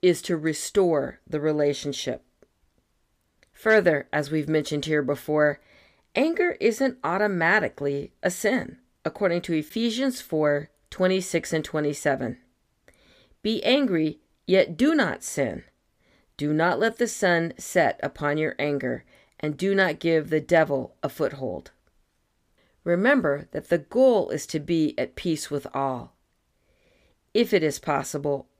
is to restore the relationship? Further, as we've mentioned here before, anger isn't automatically a sin. According to Ephesians 4, 26 and 27 Be angry yet do not sin do not let the sun set upon your anger and do not give the devil a foothold remember that the goal is to be at peace with all if it is possible